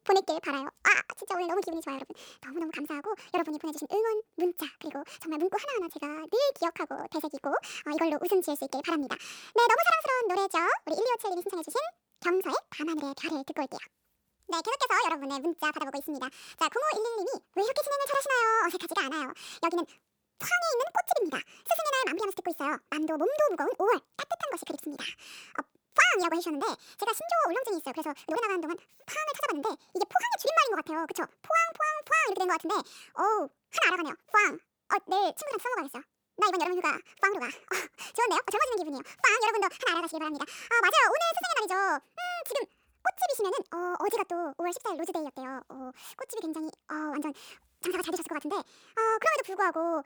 보냈길 바라요. 아, 진짜 오늘 너무 기분이 좋아요, 여러분. 너무너무 감사하고, 여러분이 보내주신 응원, 문자 그리고 정말 문구 하나하나 제가 늘 기억하고 되새기고 어 이걸로 웃음 지을 수 있길 바랍니다. 네, 너무 사랑스러운 노래죠. 우리 1257 님이 신청해 주신 경서의 밤하늘의 별을 듣고 올게요. 네, 계속해서 여러분의 문자 받아보고 있습니다. 자, 0511 님이 왜 이렇게 진행을 잘하시나요? 어색하지가 않아요. 여기는 황에 있는 꽃집입니다. 스승의 날 마무리하면서 듣고 있어요. 맘도, 몸도 무거운 5월. 따뜻한 것이 그립습니다. 어, 황이라고 해주셨는데, 제가 신조어 울렁증이 있어요. 그래서 노래 나가는 동안 황을 찾아봤는데, 이게 포항의 줄임말인 것 같아요. 그렇죠 포항, 포항, 황 이렇게 된것 같은데, 어 하나 알아가네요. 황. 어, 내일 친구들한테 써먹어야겠어요. 나 이번 여름 휴가, 빵으로 가. 어, 좋은데요? 젊어지는 기분이에요. 빵! 여러분도 하나 알아가시길 바랍니다. 아, 맞아요. 오늘 스승의 날이죠. 음, 지금 꽃집이시면은, 어, 어제가 또 5월 14일 로즈데이 였대요. 어, 꽃집이 굉장히, 어, 완전, 장사가 잘 되셨을 것 같은데, 어, 그럼에도 불구하고,